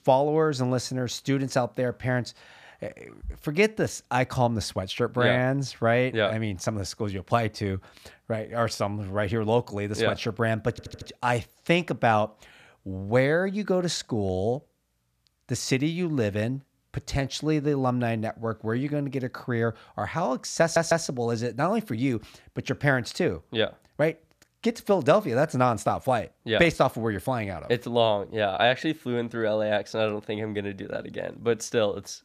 followers and listeners, students out there, parents, forget this i call them the sweatshirt brands yeah. right yeah. i mean some of the schools you apply to right are some right here locally the sweatshirt yeah. brand but i think about where you go to school the city you live in potentially the alumni network where you're going to get a career or how accessible is it not only for you but your parents too yeah right get to philadelphia that's a non-stop flight yeah. based off of where you're flying out of it's long yeah i actually flew in through lax and i don't think i'm going to do that again but still it's